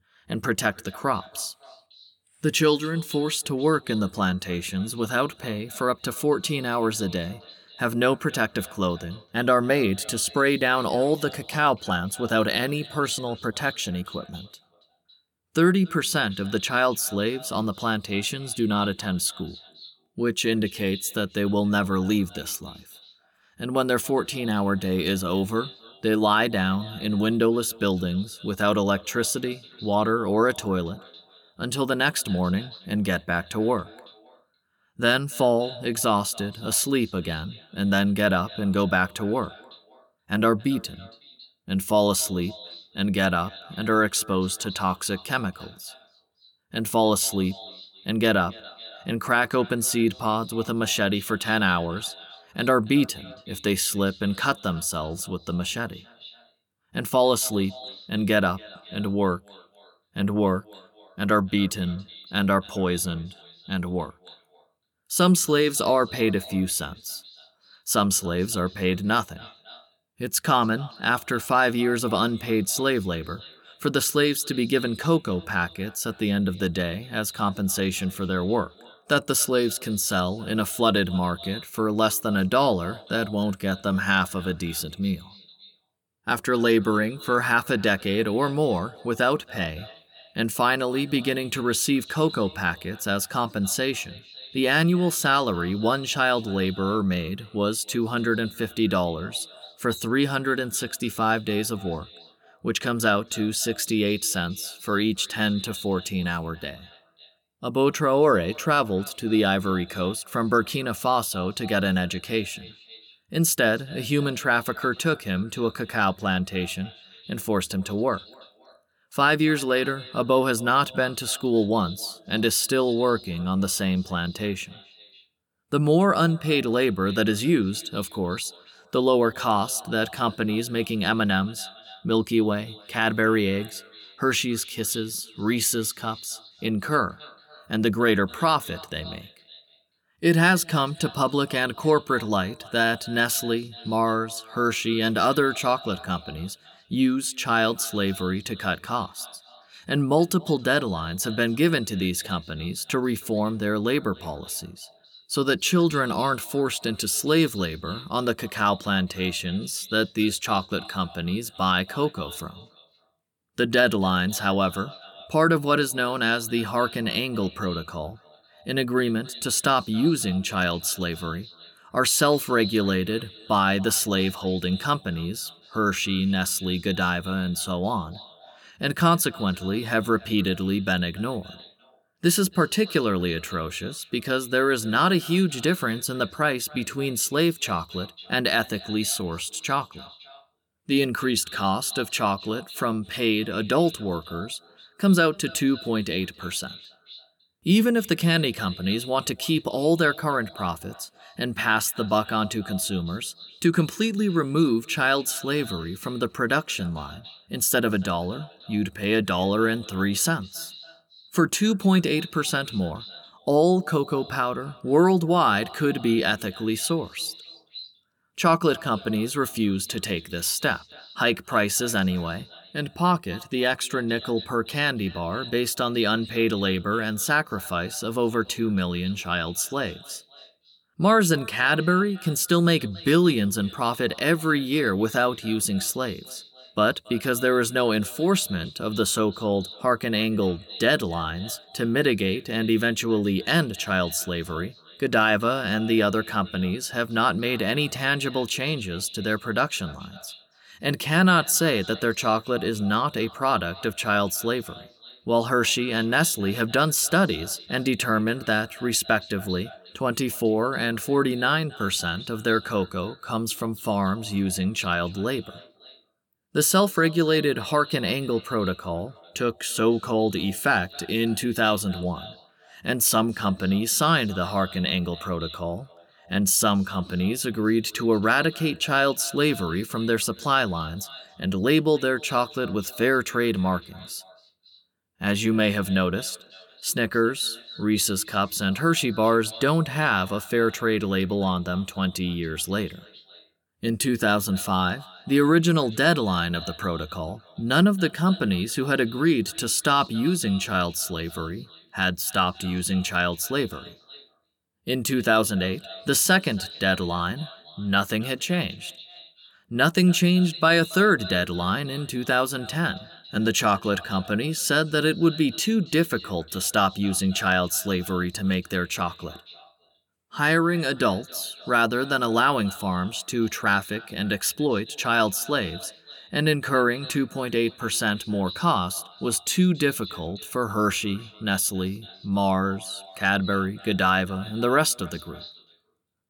and protect the crops. The children forced to work in the plantations without pay for up to 14 hours a day have no protective clothing and are made to spray down all the cacao plants without any personal protection equipment. 30% of the child slaves on the plantations do not attend school, which indicates that they will never leave this life. And when their 14 hour day is over, they lie down in windowless buildings without electricity, water, or a toilet until the next morning and get back to work. Then fall, exhausted, asleep again and then get up and go back to work and are beaten and fall asleep and get up and are exposed to toxic chemicals and fall asleep and get up and crack open seed pods with a machete for 10 hours and are beaten if they slip and cut themselves with the machete and fall asleep and get up and work and work and are beaten and are poisoned and work some slaves are paid a few cents some slaves are paid nothing it's common after 5 years of unpaid slave labor for the slaves to be given cocoa packets at the end of the day as compensation for their work that the slaves can sell in a flooded market for less than a dollar that won't get them half of a decent meal. After laboring for half a decade or more without pay, and finally beginning to receive cocoa packets as compensation, the annual salary one child laborer made was $250 for 365 days of work, which comes out to 68 cents for each 10 to 14 hour day abo traore traveled to the ivory coast from burkina faso to get an education. instead, a human trafficker took him to a cacao plantation and forced him to work. five years later, abo has not been to school once and is still working on the same plantation. the more unpaid labor that is used, of course, the lower cost that companies making m&ms, milky way, cadbury eggs, hershey's kisses, reese's cups incur. And the greater profit they make. It has come to public and corporate light that Nestle, Mars, Hershey, and other chocolate companies use child slavery to cut costs, and multiple deadlines have been given to these companies to reform their labor policies so that children aren't forced into slave labor on the cacao plantations that these chocolate companies buy cocoa from. The deadlines, however, Part of what is known as the Harkin Angle Protocol, an agreement to stop using child slavery, are self regulated by the slave holding companies Hershey, Nestle, Godiva, and so on, and consequently have repeatedly been ignored. This is particularly atrocious because there is not a huge difference in the price between slave chocolate and ethically sourced chocolate. The increased cost of chocolate from paid adult workers comes out to 2.8%. Even if the candy companies want to keep all their current profits and pass the buck onto consumers to completely remove child slavery from the production line, instead of a dollar, you'd pay a dollar and 3 cents. For 2.8% more, all cocoa powder worldwide could be ethically sourced. Chocolate companies refuse to take this step. Hike prices anyway. And pocket the extra nickel per candy bar based on the unpaid labor and sacrifice of over two million child slaves. Mars and Cadbury can still make billions in profit every year without using slaves, but because there is no enforcement of the so called Harkin Angle deadlines to mitigate and eventually end child slavery, Godiva and the other companies have not made any tangible changes to their production lines and cannot say that their chocolate is not a product of child slavery while well, Hershey and Nestle have done studies and determined that respectively 24 and 49% of their cocoa comes from farms using child labor the self-regulated Harkin Angel protocol took so-called effect in 2001 and some companies signed the Harkin Angel protocol and some companies agreed to eradicate child slavery from their supply lines and label their chocolate with fair trade markings. As you may have noticed, Snickers, Reese's Cups, and Hershey bars don't have a fair trade label on them 20 years later. In 2005, the original deadline of the protocol, none of the companies who had agreed to stop using child slavery had stopped using child slavery. In 2008, the second deadline, nothing had changed. Nothing changed by a third deadline in 2010, and the chocolate company said that it would be too difficult to stop using child slavery to make their chocolate. Hiring adults rather than allowing farms to traffic and exploit child slaves. And incurring 2.8% more cost was too difficult for Hershey, Nestle, Mars, Cadbury, Godiva, and the rest of the group.